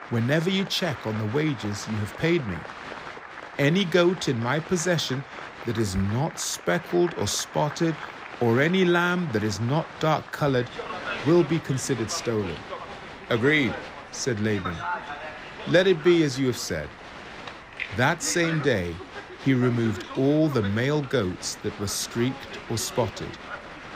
Whenever you check on the wages you have paid me, any goat in my possession that is not speckled or spotted, or any lamb that is not dark colored, will be considered stolen. Agreed, said Laban. Let it be as you have said. That same day he removed all the male goats that were streaked or spotted,